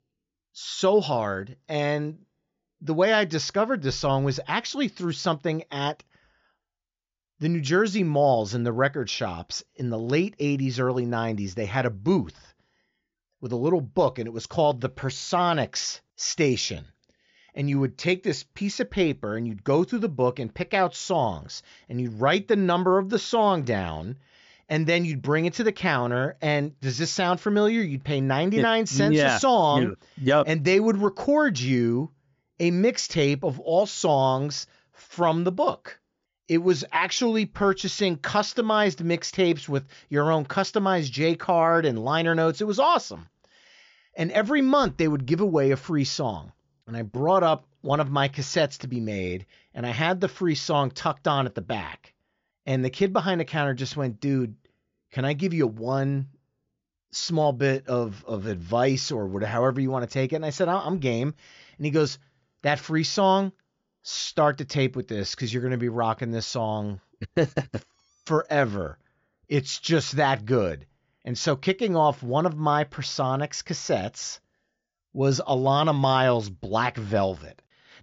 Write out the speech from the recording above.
so hard. And the way I discovered this song was actually through something at the New Jersey malls and the record shops in the late 80s, early 90s. They had a booth with a little book and it was called the Personics station and you would take this piece of paper and you'd go through the book and pick out songs and you'd write the number of the song down and then you'd bring it to the counter and does this sound familiar you'd pay 99 cents yeah. a song yeah. yep. and they would record you a mixtape of all songs from the book it was actually purchasing customized mixtapes with your own customized j card and liner notes it was awesome and every month they would give away a free song. And I brought up one of my cassettes to be made. And I had the free song tucked on at the back. And the kid behind the counter just went, dude, can I give you one small bit of, of advice or however you want to take it? And I said, I'm game. And he goes, that free song, start to tape with this because you're going to be rocking this song forever. It's just that good. And so, kicking off one of my Personics cassettes was Alana Miles' Black Velvet.